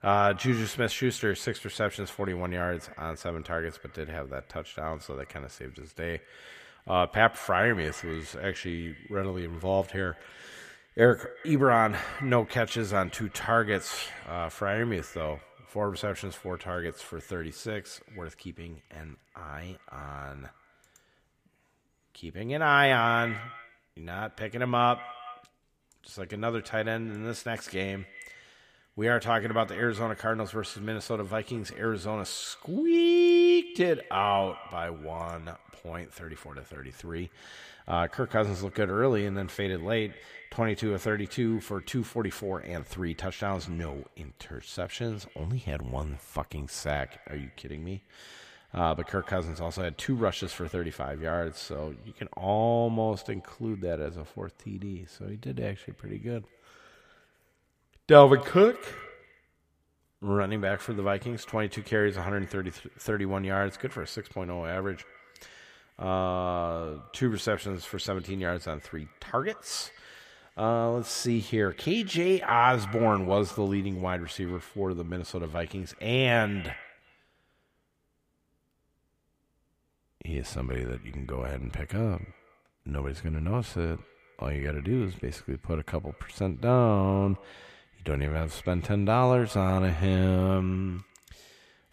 Uh, Juju Smith Schuster, six receptions, 41 yards on seven targets, but did have that touchdown, so that kind of saved his day. Uh, Pap Fryermuth was actually readily involved here. Eric Ebron no catches on two targets. Uh, Fryermuth, though, four receptions, four targets for 36. Worth keeping an eye on. Keeping an eye on. you not picking him up just like another tight end in this next game. We are talking about the Arizona Cardinals versus Minnesota Vikings. Arizona squeaked it out by 1.34 to 33. Uh Kirk Cousins looked good early and then faded late. 22 or 32 for 244 and three touchdowns, no interceptions, only had one fucking sack. Are you kidding me? Uh, but Kirk Cousins also had two rushes for 35 yards. So you can almost include that as a fourth TD. So he did actually pretty good. Delvin Cook, running back for the Vikings, 22 carries, 131 yards. Good for a 6.0 average. Uh, two receptions for 17 yards on three targets. Uh, let's see here. KJ Osborne was the leading wide receiver for the Minnesota Vikings and. he is somebody that you can go ahead and pick up nobody's going to notice it all you got to do is basically put a couple percent down you don't even have to spend $10 on him